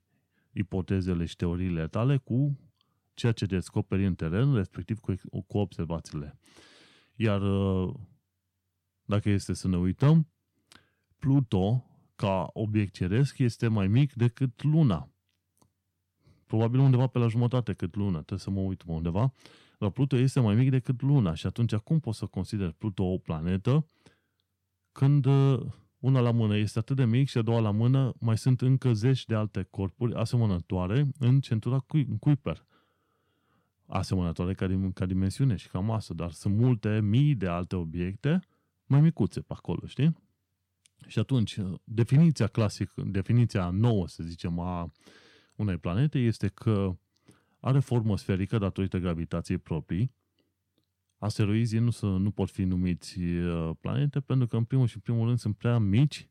ipotezele și teoriile tale cu ceea ce descoperi în teren, respectiv cu observațiile. Iar dacă este să ne uităm, Pluto, ca obiect ceresc, este mai mic decât Luna. Probabil undeva pe la jumătate cât Luna, trebuie să mă uit undeva. Dar Pluto este mai mic decât Luna și atunci cum poți să consider Pluto o planetă când una la mână este atât de mic și a doua la mână mai sunt încă zeci de alte corpuri asemănătoare în centura Kuiper. Asemănătoare ca, dimensiune și ca masă, dar sunt multe mii de alte obiecte mai micuțe pe acolo, știi? Și atunci, definiția clasică, definiția nouă, să zicem, a unei planete este că are formă sferică datorită gravitației proprii. Asteroizii nu nu pot fi numiți planete pentru că, în primul și în primul rând, sunt prea mici